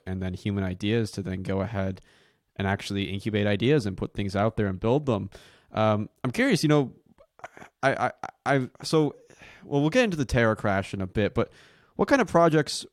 and then human ideas to then go ahead. And actually incubate ideas and put things out there and build them. Um, I'm curious, you know, I, I, I, So, well, we'll get into the Terra crash in a bit. But what kind of projects